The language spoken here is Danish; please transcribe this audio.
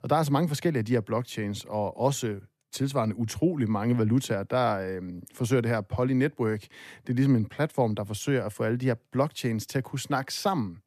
Og der er så altså mange forskellige af de her blockchains, og også tilsvarende utrolig mange valutaer. Der øh, forsøger det her Polynetwork. Det er ligesom en platform, der forsøger at få alle de her blockchains til at kunne snakke sammen.